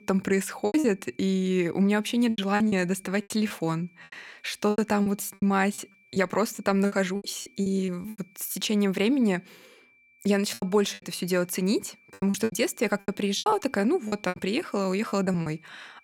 там происходит, и у меня вообще нет желания доставать телефон, что-то там вот снимать. Я просто там нахожусь, и вот с течением времени я начала больше это все дело ценить, потому что в детстве я как-то приезжала, такая, ну вот там, приехала, уехала домой.